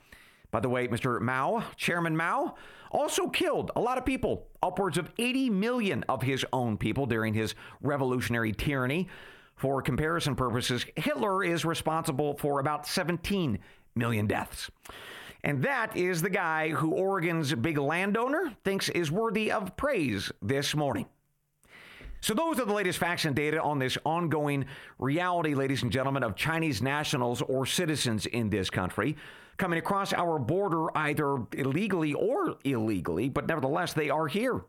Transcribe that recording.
By the way, Mr. Mao, Chairman Mao, also killed a lot of people upwards of 80 million of his own people during his revolutionary tyranny for comparison purposes hitler is responsible for about 17 million deaths and that is the guy who oregon's big landowner thinks is worthy of praise this morning so those are the latest facts and data on this ongoing reality ladies and gentlemen of chinese nationals or citizens in this country coming across our border either illegally or illegally, but nevertheless they are here.